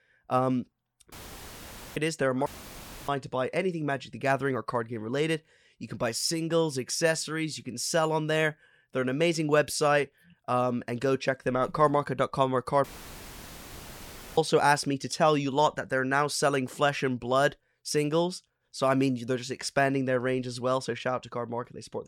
if market is they're a marketplace online to buy anything magic the gathering or card game related you can buy singles accessories you can sell on there they're an amazing website um, and go check them out cardmarket.com or cardmarket.eu also asked me to tell you a lot that they're now selling flesh and blood singles so i mean they're just expanding their range as well so shout out to card market they support